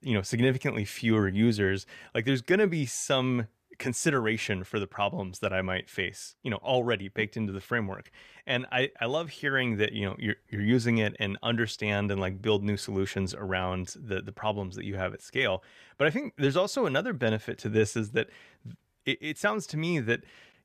you know, significantly fewer users, like, there's going to be some consideration for the problems that i might face you know already baked into the framework and i, I love hearing that you know you're, you're using it and understand and like build new solutions around the the problems that you have at scale but i think there's also another benefit to this is that it, it sounds to me that